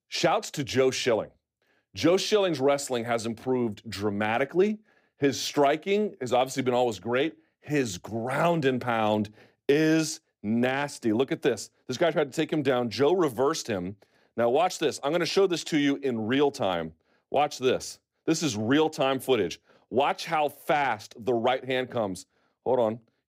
Shouts to Joe Schilling. Joe Schilling's wrestling has improved dramatically. His striking has obviously been always great. His ground and pound is nasty. Look at this. This guy tried to take him down. Joe reversed him. Now, watch this. I'm going to show this to you in real time. Watch this. This is real time footage. Watch how fast the right hand comes. Hold on.